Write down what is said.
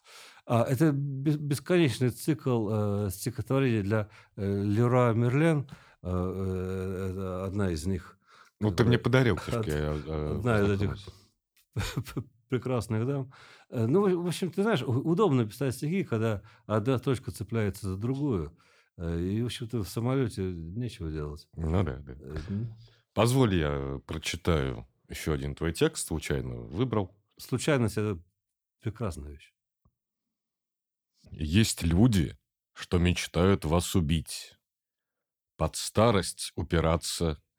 А это бесконечный цикл э, стихотворения для э, Леруа Мерлен. Э, э, одна из них. Ну, ты бы, мне подарил, Знаю, э, этих прекрасных дам. Ну, в общем, ты знаешь, удобно писать стихи, когда одна точка цепляется за другую. И, в общем-то, в самолете нечего делать. Ну, да. Позволь, я прочитаю еще один твой текст случайно. Выбрал. Случайность это прекрасная вещь. Есть люди, что мечтают вас убить. Под старость упираться